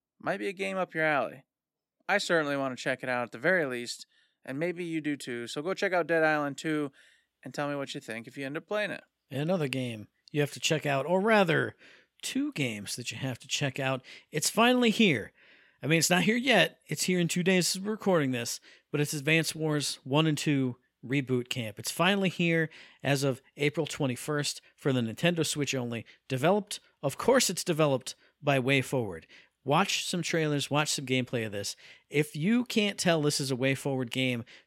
Might be a game up your alley. I certainly want to check it out at the very least, and maybe you do too. So go check out Dead Island 2 and tell me what you think if you end up playing it. Another game you have to check out, or rather, two games that you have to check out. It's finally here. I mean, it's not here yet. It's here in two days. We're recording this, but it's Advanced Wars 1 and 2 Reboot Camp. It's finally here as of April 21st for the Nintendo Switch only. Developed, of course it's developed, by WayForward. Watch some trailers. Watch some gameplay of this. If you can't tell this is a WayForward game